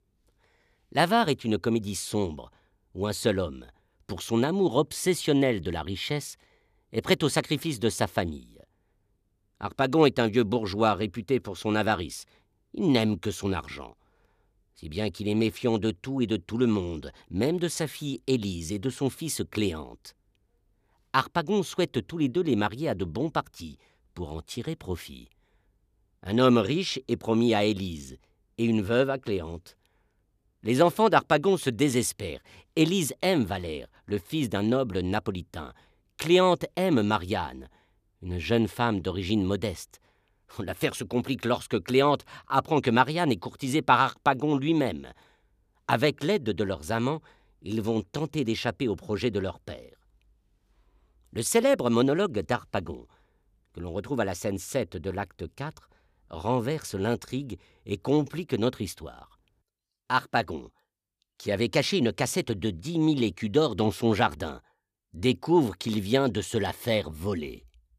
L'Avare est une comédie sombre où un seul homme, pour son amour obsessionnel de la richesse, est prêt au sacrifice de sa famille. Harpagon est un vieux bourgeois réputé pour son avarice. Il n'aime que son argent. Si bien qu'il est méfiant de tout et de tout le monde, même de sa fille Élise et de son fils Cléante. Harpagon souhaite tous les deux les marier à de bons partis pour en tirer profit. Un homme riche est promis à Élise et une veuve à Cléante. Les enfants d'Arpagon se désespèrent. Élise aime Valère, le fils d'un noble napolitain. Cléante aime Marianne, une jeune femme d'origine modeste. L'affaire se complique lorsque Cléante apprend que Marianne est courtisée par Arpagon lui-même. Avec l'aide de leurs amants, ils vont tenter d'échapper au projet de leur père. Le célèbre monologue d'Arpagon, que l'on retrouve à la scène 7 de l'acte 4, renverse l'intrigue et complique notre histoire. Arpagon, qui avait caché une cassette de dix mille écus d'or dans son jardin, découvre qu'il vient de se la faire voler.